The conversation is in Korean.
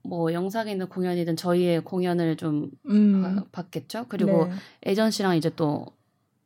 뭐~ 영상에 있는 공연이든 저희의 공연을 좀받 음. 봤겠죠 그리고 네. 에이전시랑 이제 또